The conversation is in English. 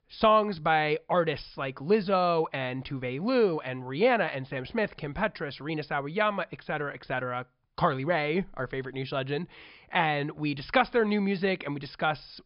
songs by artists like Lizzo and Tuve Lu and Rihanna and Sam Smith, Kim Petras, Rina Sawayama, etc., cetera, etc., cetera. Carly Ray, our favorite niche legend. And we discuss their new music and we discuss